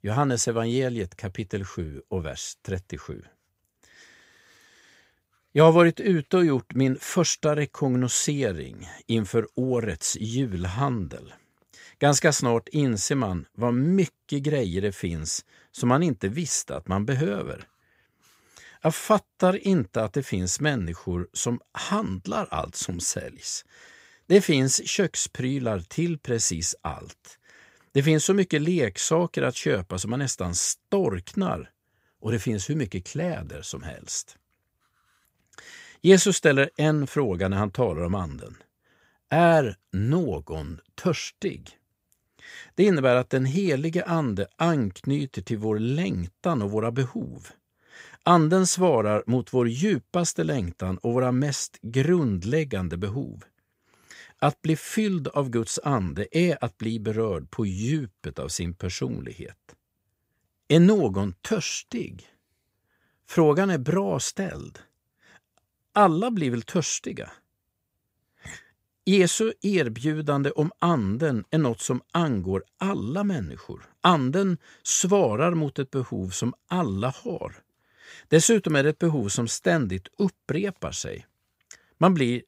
Johannes evangeliet kapitel 7 och vers 37 Jag har varit ute och gjort min första rekognosering inför årets julhandel Ganska snart inser man vad mycket grejer det finns som man inte visste att man behöver. Jag fattar inte att det finns människor som handlar allt som säljs. Det finns köksprylar till precis allt. Det finns så mycket leksaker att köpa som man nästan storknar och det finns hur mycket kläder som helst. Jesus ställer en fråga när han talar om Anden. Är någon törstig? Det innebär att den helige Ande anknyter till vår längtan och våra behov. Anden svarar mot vår djupaste längtan och våra mest grundläggande behov. Att bli fylld av Guds Ande är att bli berörd på djupet av sin personlighet. Är någon törstig? Frågan är bra ställd. Alla blir väl törstiga? Jesu erbjudande om Anden är något som angår alla människor. Anden svarar mot ett behov som alla har. Dessutom är det ett behov som ständigt upprepar sig. Man blir